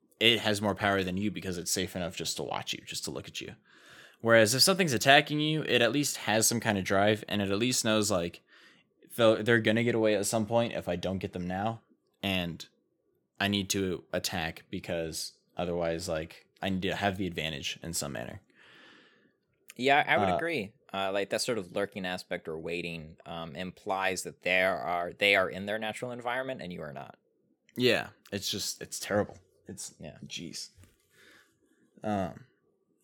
it has more power than you because it's safe enough just to watch you, just to look at you. Whereas if something's attacking you, it at least has some kind of drive, and it at least knows like they're going to get away at some point if I don't get them now. And I need to attack because otherwise, like I need to have the advantage in some manner. Yeah, I would uh, agree. Uh, like that sort of lurking aspect or waiting um, implies that there are they are in their natural environment and you are not yeah, it's just it's terrible. It's yeah, jeez. Um,